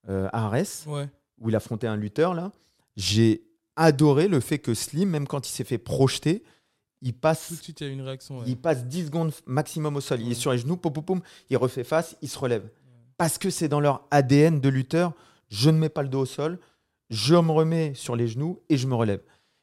Arès ouais. où il affrontait un lutteur là, j'ai adoré le fait que Slim même quand il s'est fait projeter il passe 10 secondes maximum au sol ouais. il est sur les genoux pou, pou, poum, il refait face, il se relève ouais. parce que c'est dans leur ADN de lutteur je ne mets pas le dos au sol je me remets sur les genoux et je me relève